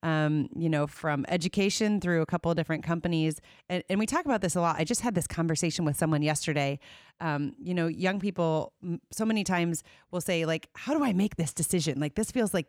um you know from education through a couple of different companies and and we talk about this a lot i just had this conversation with someone yesterday um you know young people m- so many times will say like how do i make this decision like this feels